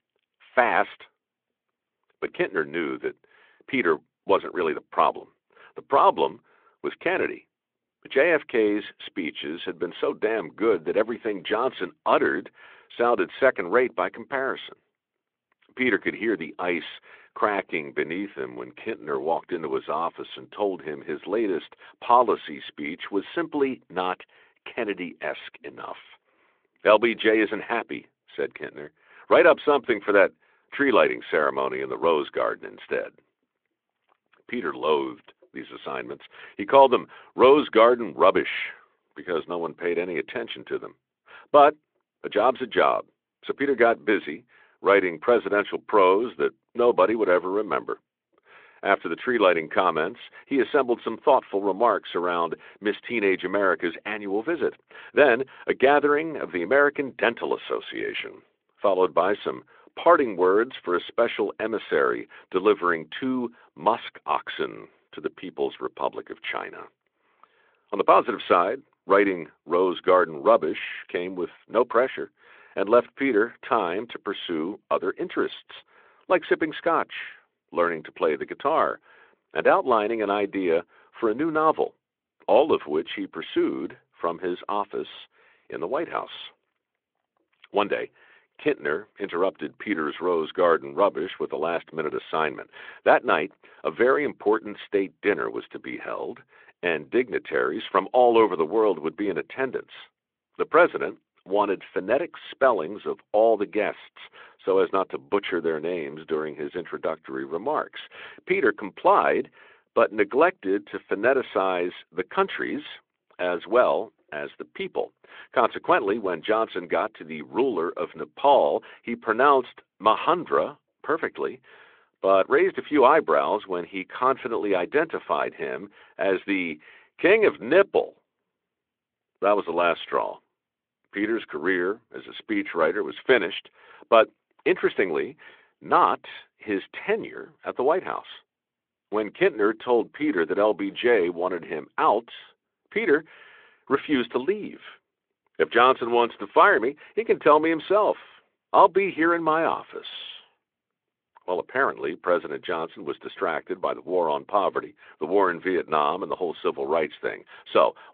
fast. But Kintner knew that Peter wasn't really the problem. The problem was Kennedy. JFK's speeches had been so damn good that everything Johnson uttered sounded second rate by comparison. Peter could hear the ice cracking beneath him when Kentner walked into his office and told him his latest policy speech was simply not Kennedy-esque enough. LBJ isn't happy," said Kentner. "Write up something for that tree lighting ceremony in the Rose Garden instead." Peter loathed these assignments. He called them Rose Garden rubbish, because no one paid any attention to them. But a job's a job, so Peter got busy. Writing presidential prose that nobody would ever remember. After the tree lighting comments, he assembled some thoughtful remarks around Miss Teenage America's annual visit, then a gathering of the American Dental Association, followed by some parting words for a special emissary delivering two musk oxen to the People's Republic of China. On the positive side, Writing Rose Garden Rubbish came with no pressure and left Peter time to pursue other interests, like sipping scotch, learning to play the guitar, and outlining an idea for a new novel, all of which he pursued from his office in the White House. One day, Kintner interrupted Peter's Rose Garden Rubbish with a last minute assignment. That night, a very important state dinner was to be held. And dignitaries from all over the world would be in attendance. The president wanted phonetic spellings of all the guests so as not to butcher their names during his introductory remarks. Peter complied, but neglected to phoneticize the countries as well as the people. Consequently, when Johnson got to the ruler of Nepal, he pronounced Mahandra perfectly but raised a few eyebrows when he confidently identified him as the king of nipple that was the last straw peter's career as a speechwriter was finished but interestingly not his tenure at the white house when kentner told peter that lbj wanted him out peter refused to leave if johnson wants to fire me he can tell me himself i'll be here in my office well, apparently, President Johnson was distracted by the war on poverty, the war in Vietnam, and the whole civil rights thing. So,